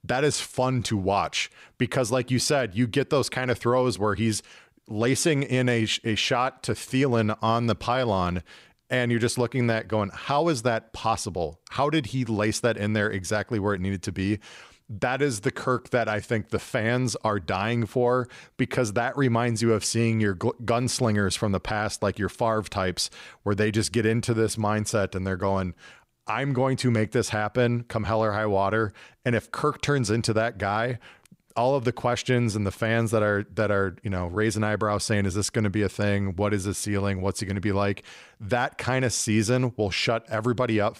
that is fun to watch. Because like you said, you get those kind of throws where he's lacing in a a shot to Thielen on the pylon, and you're just looking at that going, how is that possible? How did he lace that in there exactly where it needed to be? That is the Kirk that I think the fans are dying for, because that reminds you of seeing your g- gunslingers from the past, like your Favre types, where they just get into this mindset and they're going... I'm going to make this happen. Come hell or high water. And if Kirk turns into that guy, all of the questions and the fans that are that are, you know, raising eyebrows saying, is this going to be a thing? What is the ceiling? What's he going to be like? That kind of season will shut everybody up